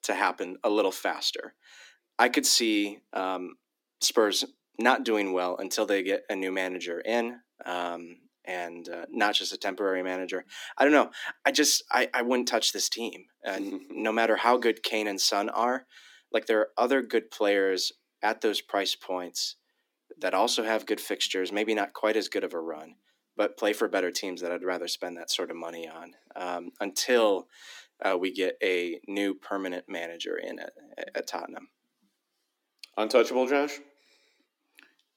to happen a little faster. I could see um, Spurs not doing well until they get a new manager in, um, and uh, not just a temporary manager. I don't know. I just I, I wouldn't touch this team, uh, and no matter how good Kane and Son are, like there are other good players at those price points. That also have good fixtures, maybe not quite as good of a run, but play for better teams that I'd rather spend that sort of money on um, until uh, we get a new permanent manager in at, at Tottenham. Untouchable, Josh?